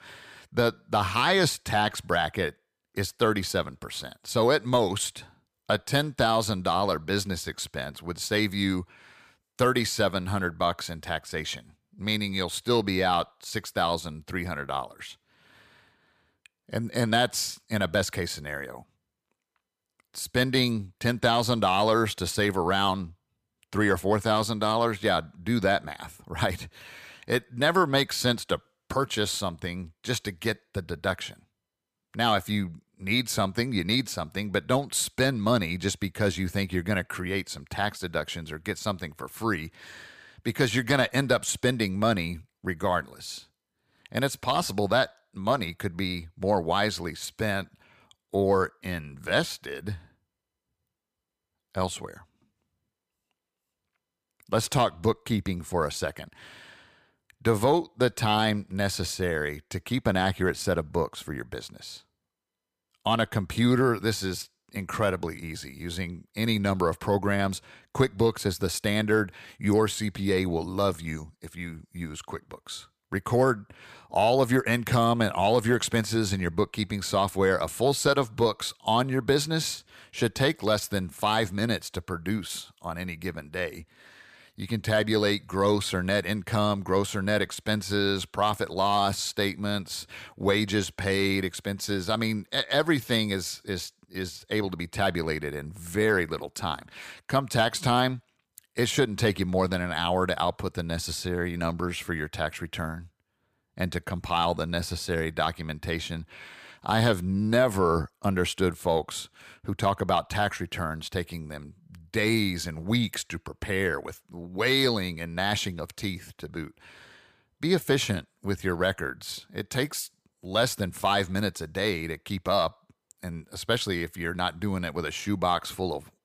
The the highest tax bracket is thirty-seven percent. So at most, a ten thousand dollar business expense would save you thirty seven hundred bucks in taxation, meaning you'll still be out six thousand three hundred dollars. And, and that's in a best case scenario spending $10,000 to save around $3 or $4,000 yeah do that math right it never makes sense to purchase something just to get the deduction now if you need something you need something but don't spend money just because you think you're going to create some tax deductions or get something for free because you're going to end up spending money regardless and it's possible that Money could be more wisely spent or invested elsewhere. Let's talk bookkeeping for a second. Devote the time necessary to keep an accurate set of books for your business. On a computer, this is incredibly easy using any number of programs. QuickBooks is the standard. Your CPA will love you if you use QuickBooks record all of your income and all of your expenses in your bookkeeping software a full set of books on your business should take less than 5 minutes to produce on any given day you can tabulate gross or net income gross or net expenses profit loss statements wages paid expenses i mean everything is is is able to be tabulated in very little time come tax time it shouldn't take you more than an hour to output the necessary numbers for your tax return and to compile the necessary documentation. I have never understood folks who talk about tax returns taking them days and weeks to prepare with wailing and gnashing of teeth to boot. Be efficient with your records. It takes less than five minutes a day to keep up, and especially if you're not doing it with a shoebox full of.